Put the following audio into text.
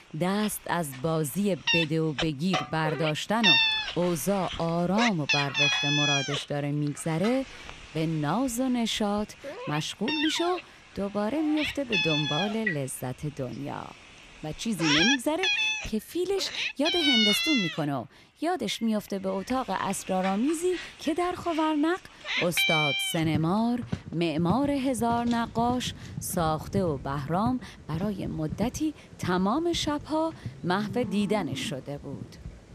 دست از بازی بده و بگیر برداشتن و اوزا آرام و بر وفق مرادش داره میگذره به ناز و نشاط مشغول میشه و دوباره میفته به دنبال لذت دنیا و چیزی نمیگذره که فیلش یاد هندستون میکنه یادش میفته به اتاق اسرارآمیزی که در خوورنق استاد سنمار معمار هزار نقاش ساخته و بهرام برای مدتی تمام شبها محو دیدنش شده بود